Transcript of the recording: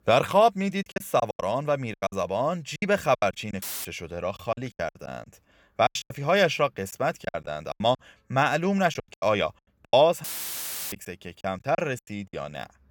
در خواب میدید که سواران و میرغزبان جیب خبرچین کشته شده را خالی کردند و اشرفی هایش را قسمت کردند اما معلوم نشد که آیا باز هم یک سکه کمتر رسید یا نه